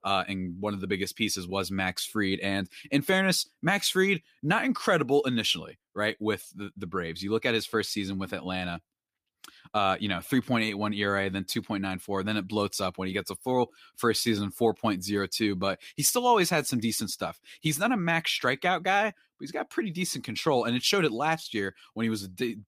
uh, and one of the biggest pieces was Max Freed. And in fairness, Max Fried, not incredible initially, right? With the, the Braves, you look at his first season with Atlanta uh you know 3.81 era then 2.94 and then it bloats up when he gets a full first season 4.02 but he still always had some decent stuff he's not a max strikeout guy but he's got pretty decent control and it showed it last year when he was a d-